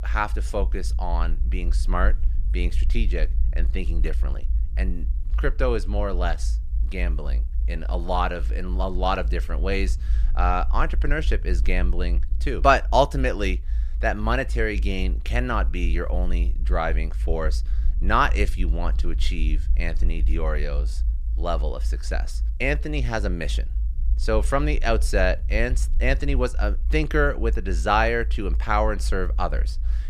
have to focus on being smart being strategic and thinking differently and crypto is more or less gambling in a lot of in a lot of different ways uh entrepreneurship is gambling too but ultimately that monetary gain cannot be your only driving force not if you want to achieve anthony diorio's level of success. Anthony has a mission. So from the outset, An- Anthony was a thinker with a desire to empower and serve others.